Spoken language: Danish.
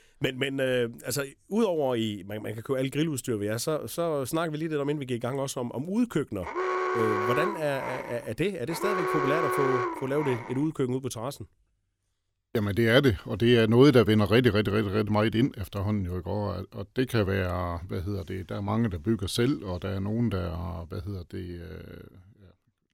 men men øh, altså, udover i, at man, man kan købe alle grilludstyr ved ja, jer, så, så snakker vi lige lidt om, inden vi gik i gang også, om, om udkøkkener. Øh, hvordan er, er, er det? Er det stadigvæk populært at få, få lavet et, et udkøkken ud på terrassen? Jamen det er det, og det er noget, der vender rigtig, rigtig, rigtig, rigtig meget ind efterhånden jo i går, og det kan være, hvad hedder det, der er mange, der bygger selv, og der er nogen, der hvad hedder det, ja,